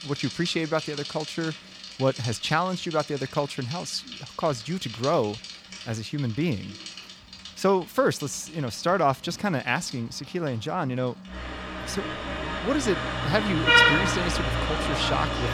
what you appreciate about the other culture, what has challenged you about the other culture, and how it's caused you to grow as a human being. So first, let's you know start off just kind of asking Sekile and John. You know, so what is it? Have you experienced any sort of culture shock